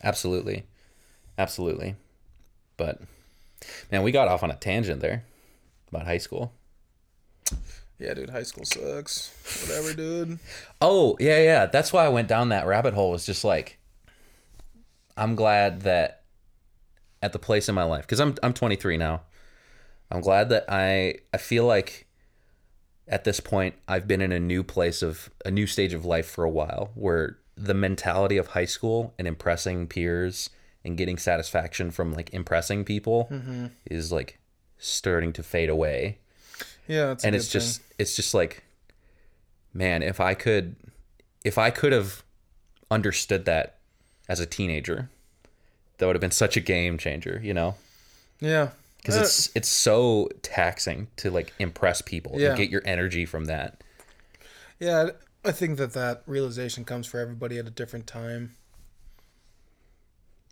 Absolutely, absolutely. But man, we got off on a tangent there about high school yeah dude high school sucks whatever dude oh yeah yeah that's why i went down that rabbit hole it was just like i'm glad that at the place in my life because I'm, I'm 23 now i'm glad that I i feel like at this point i've been in a new place of a new stage of life for a while where the mentality of high school and impressing peers and getting satisfaction from like impressing people mm-hmm. is like starting to fade away yeah, that's and a it's good just, thing. it's just like, man, if I could, if I could have understood that as a teenager, that would have been such a game changer, you know? Yeah, because uh, it's it's so taxing to like impress people yeah. and get your energy from that. Yeah, I think that that realization comes for everybody at a different time,